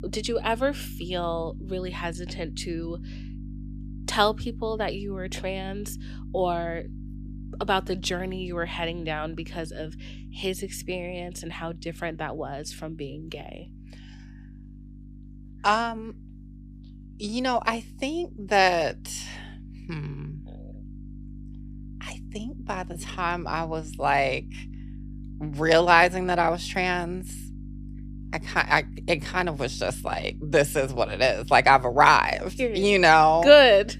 did you ever feel really hesitant to tell people that you were trans or about the journey you were heading down because of his experience and how different that was from being gay um you know i think that I think by the time I was like realizing that I was trans I kind it kind of was just like this is what it is like I've arrived Seriously. you know good